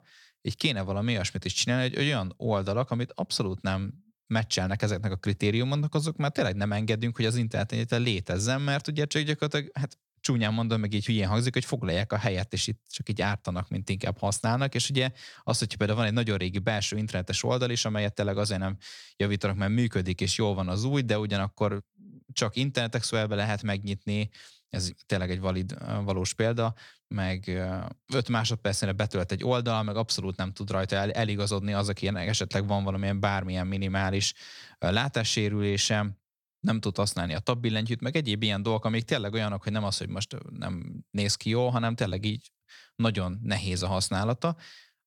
így kéne valami olyasmit is csinálni, hogy olyan oldalak, amit abszolút nem meccselnek ezeknek a kritériumoknak, azok mert tényleg nem engedünk, hogy az internet létezzen, mert ugye csak gyakorlatilag, hát csúnyán mondom, meg így hülyén hangzik, hogy foglalják a helyet, és itt csak így ártanak, mint inkább használnak, és ugye az, hogyha például van egy nagyon régi belső internetes oldal is, amelyet tényleg azért nem javítanak, mert működik, és jól van az új, de ugyanakkor csak internetek szóval lehet megnyitni, ez tényleg egy valid, valós példa, meg öt másodpercnél betölt egy oldal, meg abszolút nem tud rajta el, eligazodni az, aki esetleg van valamilyen bármilyen minimális látássérülése, nem tud használni a tabbillentyűt, meg egyéb ilyen dolgok, amik tényleg olyanok, hogy nem az, hogy most nem néz ki jó, hanem tényleg így nagyon nehéz a használata,